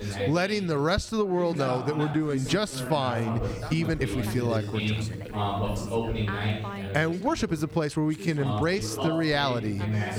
letting the rest of the world know that we're doing just fine, even if we feel like we're drowning. And worship is a place where we can embrace the reality